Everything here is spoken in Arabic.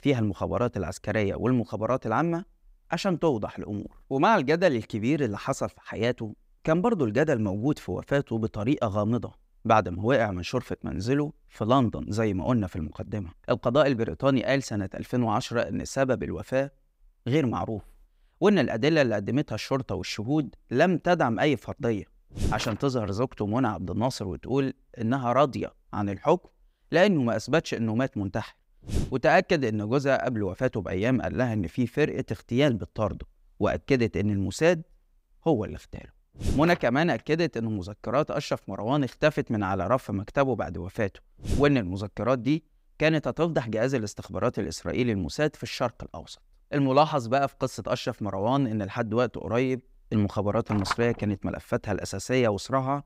فيها المخابرات العسكريه والمخابرات العامه عشان توضح الامور. ومع الجدل الكبير اللي حصل في حياته كان برضه الجدل موجود في وفاته بطريقه غامضه بعد ما وقع من شرفه منزله في لندن زي ما قلنا في المقدمه. القضاء البريطاني قال سنه 2010 ان سبب الوفاه غير معروف. وإن الأدلة اللي قدمتها الشرطة والشهود لم تدعم أي فرضية عشان تظهر زوجته منى عبد الناصر وتقول إنها راضية عن الحكم لأنه ما أثبتش إنه مات منتحر وتأكد إن جوزها قبل وفاته بأيام قال لها إن في فرقة اغتيال بالطرد وأكدت إن الموساد هو اللي اغتاله. منى كمان أكدت إن مذكرات أشرف مروان اختفت من على رف مكتبه بعد وفاته وإن المذكرات دي كانت هتفضح جهاز الاستخبارات الإسرائيلي الموساد في الشرق الأوسط. الملاحظ بقى في قصة أشرف مروان إن لحد وقت قريب المخابرات المصرية كانت ملفاتها الأساسية وصراعها